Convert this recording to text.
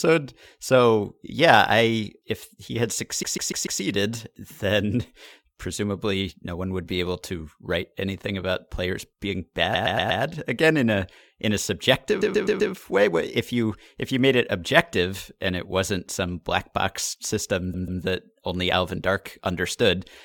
so yeah, I if he had succeeded, then. Presumably, no one would be able to write anything about players being bad again in a, in a subjective way. If you, if you made it objective and it wasn't some black box system that only Alvin Dark understood,